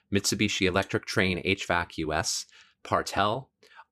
Mitsubishi Electric Train HVAC US, Partel,